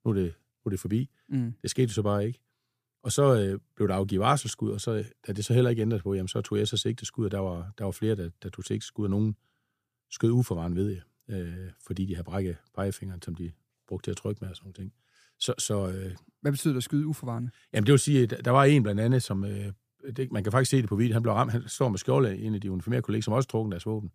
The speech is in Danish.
nu, er det, nu det forbi. Mm. Det skete så bare ikke. Og så øh, blev der afgivet varselskud, og så, da det så heller ikke ændrede på, hjem, så tog jeg så sigte skud, og der var, der var flere, der, der tog ikke skud, og nogen skød uforvarende ved jeg, øh, fordi de har brækket pegefingeren, som de brugte til at trykke med og sådan noget. Så, så øh, Hvad betyder det at skyde uforvarende? Jamen det vil sige, at der, der var en blandt andet, som øh, det, man kan faktisk se det på video, han bliver ramt, han står med af en af de uniformerede kollegaer, som også er deres våben,